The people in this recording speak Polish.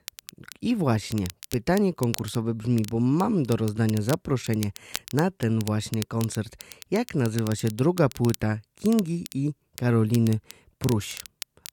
i właśnie. Pytanie konkursowe brzmi, bo mam do rozdania zaproszenie na ten właśnie koncert, jak nazywa się druga płyta Kingi i Karoliny Pruś.